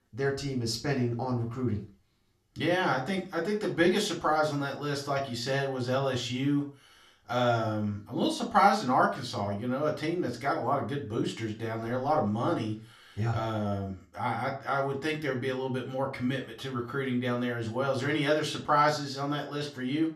their team is spending on recruiting. yeah, I think I think the biggest surprise on that list, like you said was LSU um, a little surprise in Arkansas, you know, a team that's got a lot of good boosters down there, a lot of money. Yeah, uh, I I would think there would be a little bit more commitment to recruiting down there as well. Is there any other surprises on that list for you?